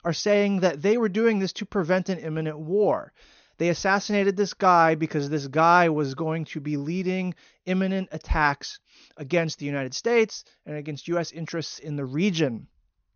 are saying that they were doing this to prevent an imminent war they assassinated this guy because this guy was going to be leading imminent attacks against the united states and against us interests in the region